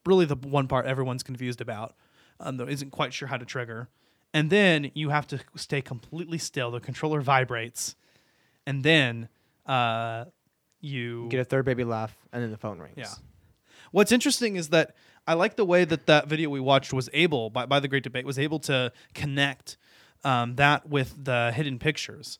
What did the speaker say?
really the one part everyone's confused about, um, though isn't quite sure how to trigger. And then you have to stay completely still. The controller vibrates. And then, uh, you get a third baby laugh, and then the phone rings. Yeah. what's interesting is that I like the way that that video we watched was able by, by the Great Debate was able to connect um, that with the hidden pictures.